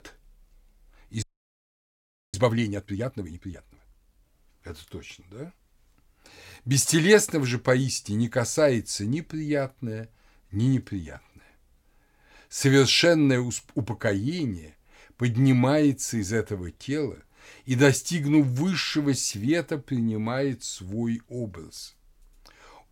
избавления от приятного и неприятного. Это точно, да? Бестелесного же поистине не касается ни приятное, ни неприятное. Совершенное упокоение поднимается из этого тела и, достигнув высшего света, принимает свой образ.